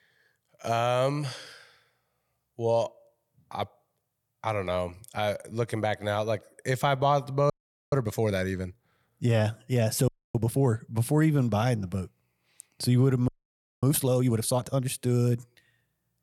Um, well, I, I don't know. I, looking back now, like if I bought the boat or before that, even. Yeah, yeah. So before, before even buying the boat, so you would have moved slow. You would have sought to understood.